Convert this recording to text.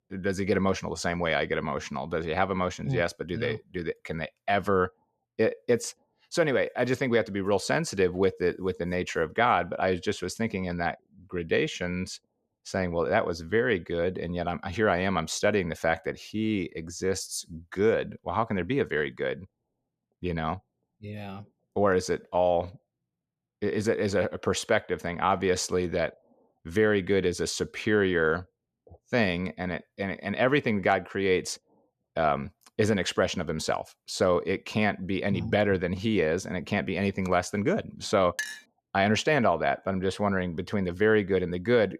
does he get emotional the same way I get emotional, does he have emotions well, yes, but do yeah. they do they can they ever it, it's so anyway, I just think we have to be real sensitive with the, with the nature of God. But I just was thinking in that gradations, saying, Well, that was very good. And yet i here I am, I'm studying the fact that he exists good. Well, how can there be a very good, you know? Yeah. Or is it all is it is a perspective thing? Obviously, that very good is a superior thing, and it and and everything God creates um is an expression of himself. So it can't be any better than he is, and it can't be anything less than good. So I understand all that, but I'm just wondering between the very good and the good,